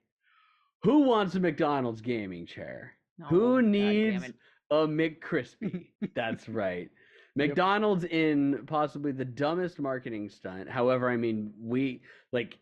Who wants a McDonald's gaming chair? No, Who needs a crispy That's right. McDonald's yep. in possibly the dumbest marketing stunt. However, I mean, we like